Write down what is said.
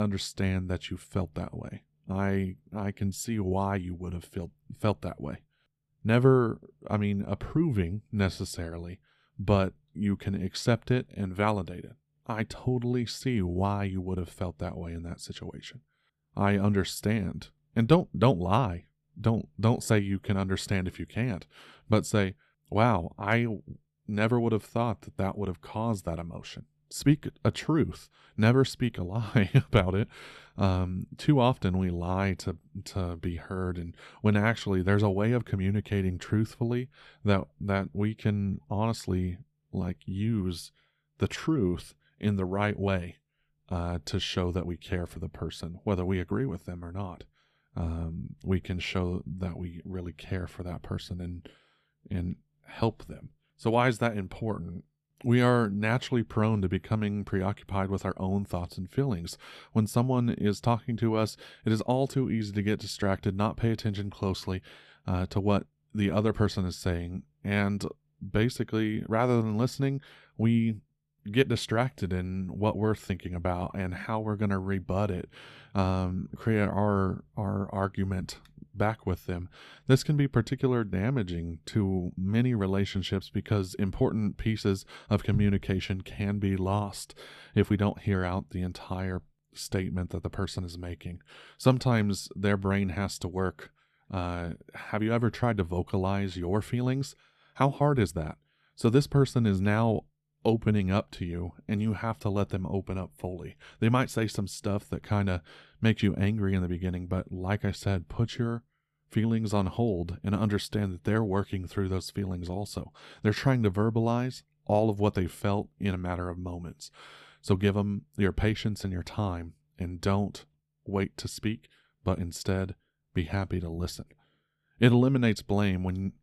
understand that you felt that way. I, I can see why you would have felt felt that way." Never, I mean, approving necessarily, but you can accept it and validate it. I totally see why you would have felt that way in that situation. I understand, and don't don't lie. Don't don't say you can understand if you can't. But say, wow! I never would have thought that that would have caused that emotion. Speak a truth. Never speak a lie about it. Um, too often we lie to to be heard, and when actually there's a way of communicating truthfully that that we can honestly like use, the truth. In the right way, uh, to show that we care for the person, whether we agree with them or not, um, we can show that we really care for that person and and help them. So why is that important? We are naturally prone to becoming preoccupied with our own thoughts and feelings. When someone is talking to us, it is all too easy to get distracted, not pay attention closely uh, to what the other person is saying, and basically, rather than listening, we Get distracted in what we're thinking about and how we're going to rebut it, um, create our our argument back with them. This can be particularly damaging to many relationships because important pieces of communication can be lost if we don't hear out the entire statement that the person is making. Sometimes their brain has to work. Uh, have you ever tried to vocalize your feelings? How hard is that? So this person is now. Opening up to you, and you have to let them open up fully. They might say some stuff that kind of makes you angry in the beginning, but like I said, put your feelings on hold and understand that they're working through those feelings also. They're trying to verbalize all of what they felt in a matter of moments. So give them your patience and your time and don't wait to speak, but instead be happy to listen. It eliminates blame when